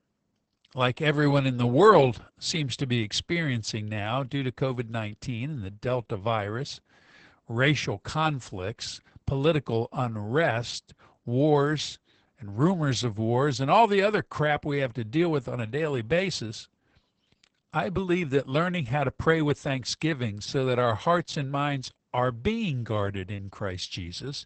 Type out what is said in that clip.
like everyone in the world seems to be experiencing now due to COVID 19 and the Delta virus, racial conflicts, political unrest, wars and rumors of wars, and all the other crap we have to deal with on a daily basis, I believe that learning how to pray with thanksgiving so that our hearts and minds are being guarded in Christ Jesus